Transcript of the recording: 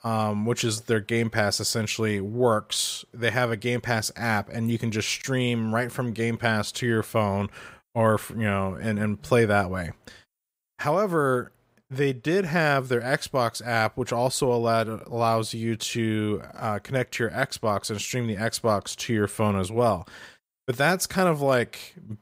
um, which is their Game Pass essentially works. They have a Game Pass app, and you can just stream right from Game Pass to your phone. Or you know, and, and play that way. However, they did have their Xbox app, which also allowed allows you to uh, connect to your Xbox and stream the Xbox to your phone as well. But that's kind of like